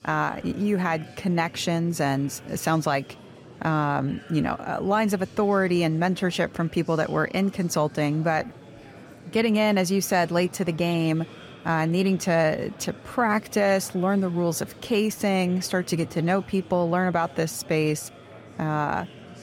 uh, you had connections, and it sounds like um, you know, uh, lines of authority and mentorship from people that were in consulting, but getting in, as you said, late to the game, uh, needing to to practice, learn the rules of casing, start to get to know people, learn about this space. Uh,